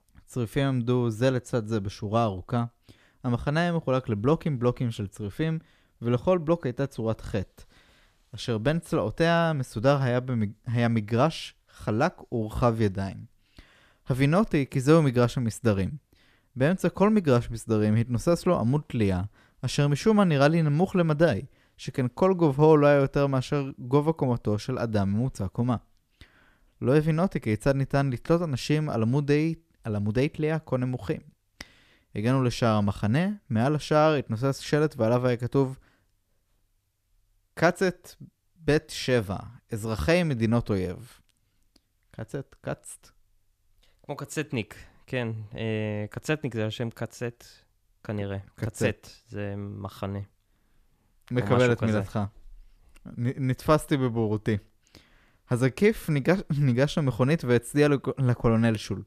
הצריפים עמדו זה לצד זה בשורה ארוכה. המחנה היה מחולק לבלוקים-בלוקים של צריפים, ולכל בלוק הייתה צורת חטא. אשר בין צלעותיה מסודר היה, במג... היה מגרש חלק ורחב ידיים. הבינותי כי זהו מגרש המסדרים. באמצע כל מגרש מסדרים התנוסס לו עמוד תלייה, אשר משום מה נראה לי נמוך למדי, שכן כל גובהו לא היה יותר מאשר גובה קומתו של אדם מוצווה קומה. לא הבינותי כיצד ניתן לתלות אנשים על עמודי, עמודי תלייה כה נמוכים. הגענו לשער המחנה, מעל השער התנוסס שלט ועליו היה כתוב קצת בית שבע, אזרחי מדינות אויב. קצת קצת כמו קצטניק, כן, אה, קצטניק זה על שם קצט כנראה, קצט. קצט זה מחנה. מקבל את כזה. מילתך. נ, נתפסתי בבורותי. הזקיף ניגש, ניגש למכונית והצדיע לקולונל